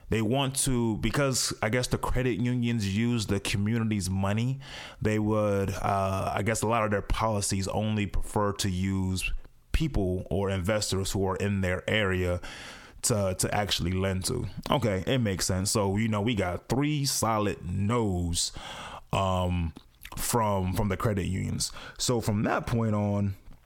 they want to because I guess the credit unions use the community's money. They would uh, I guess a lot of their policies only prefer to use people or investors who are in their area. To, to actually lend to. Okay, it makes sense. So, you know, we got three solid no's um from from the credit unions. So from that point on,